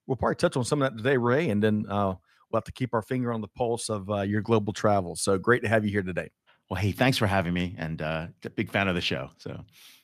We'll probably touch on some of that today, Ray, and then uh, we'll have to keep our finger on the pulse of uh, your global travels. So great to have you here today. Well, hey, thanks for having me, and uh big fan of the show. So,